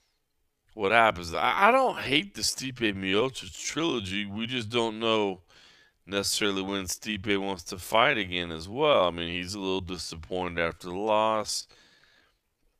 what happens. I, I don't hate the Stipe Miocic trilogy. We just don't know necessarily when Stipe wants to fight again, as well. I mean, he's a little disappointed after the loss.